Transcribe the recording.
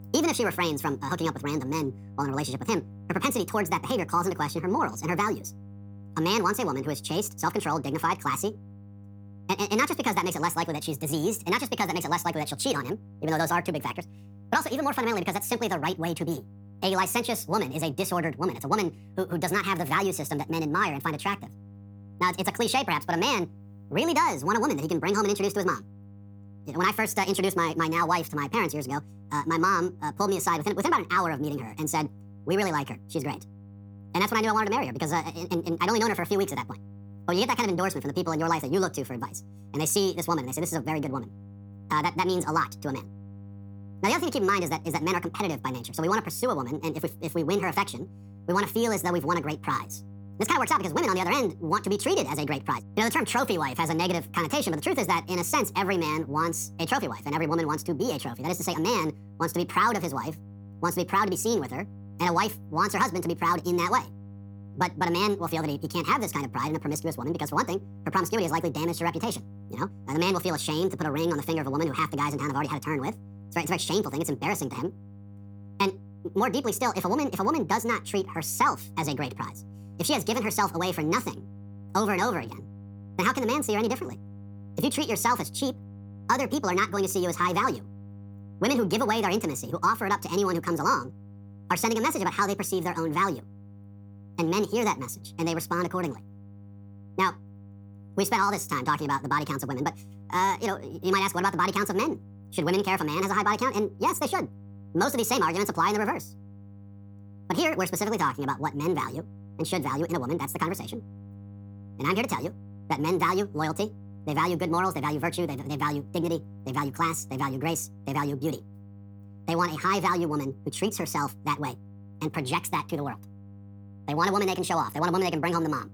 even if she refrains from uh, hooking up with random men, while in a relationship with him her propensity towards that behavior calls into question her morals and her values a man wants a woman who is chaste self-controlled dignified classy and, and, and not just because that makes it less likely that she's diseased and not just because that makes it less likely that she'll cheat on him even though those are two big factors but also even more fundamentally because that's simply the right way to be a licentious woman is a disordered woman it's a woman who, who does not have the value system that men admire and find attractive now, it's a cliche perhaps, but a man really does want a woman that he can bring home and introduce to his mom. You know, When I first uh, introduced my, my now wife to my parents years ago, uh, my mom uh, pulled me aside within, within about an hour of meeting her and said, We really like her. She's great. And that's when I knew I wanted to marry her because uh, and, and I'd only known her for a few weeks at that point. But when you get that kind of endorsement from the people in your life that you look to for advice, and they see this woman and they say, This is a very good woman. Uh, that, that means a lot to a man now the other thing to keep in mind is that is that men are competitive by nature so we want to pursue a woman and if we f- if we win her affection we want to feel as though we've won a great prize this kind of works out because women on the other end want to be treated as a great prize you know the term trophy wife has a negative connotation but the truth is that in a sense every man wants a trophy wife and every woman wants to be a trophy that is to say a man wants to be proud of his wife Wants to be proud to be seen with her, and a wife wants her husband to be proud in that way. But, but a man will feel that he, he can't have this kind of pride in a promiscuous woman because for one thing, her promiscuity has likely damaged her reputation. You know? Uh, the man will feel ashamed to put a ring on the finger of a woman who half the guys in town have already had a turn with. It's very, it's a very shameful thing. It's embarrassing to him. And more deeply still, if a woman, if a woman does not treat herself as a great prize. If she has given herself away for nothing over and over again then how can the man see her any differently? If you treat yourself as cheap other people are not going to see you as high value. Women who give away their intimacy, who offer it up to anyone who comes along are sending a message about how they perceive their own value. And men hear that message and they respond accordingly. Now, We've spent all this time talking about the body counts of women, but uh, you know, you might ask, what about the body counts of men? Should women care if a man has a high body count? And yes, they should. Most of these same arguments apply in the reverse. But here, we're specifically talking about what men value, and should value in a woman. That's the conversation, and I'm here to tell you that men value loyalty. They value good morals. They value virtue. They, they value dignity. They value class. They value grace. They value beauty. They want a high value woman who treats herself that way and projects that to the world. They want a woman they can show off. They want a woman they can bring home the mom.